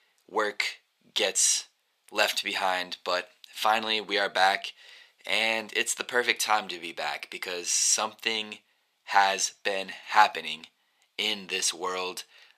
work gets left behind. But finally, we are back, and it's the perfect time to be back because something has been happening in this world.